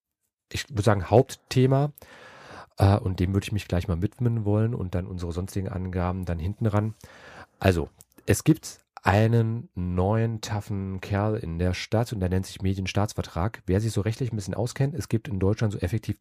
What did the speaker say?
ich würde sagen, Hauptthema. Äh, und dem würde ich mich gleich mal widmen wollen. Und dann unsere sonstigen Angaben dann hinten ran. Also, es gibt. Einen neuen, toughen Kerl in der Stadt, und der nennt sich Medienstaatsvertrag. Wer sich so rechtlich ein bisschen auskennt, es gibt in Deutschland so effektiv